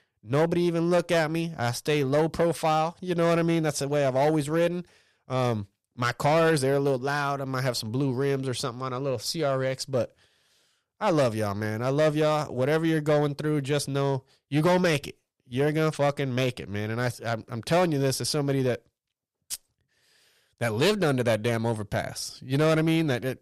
Nobody even look at me. I stay low profile. You know what I mean? That's the way I've always ridden. Um, my cars—they're a little loud. I might have some blue rims or something on a little CRX. But I love y'all, man. I love y'all. Whatever you're going through, just know you are gonna make it. You're gonna fucking make it, man. And I—I'm telling you this as somebody that—that that lived under that damn overpass. You know what I mean? That. It,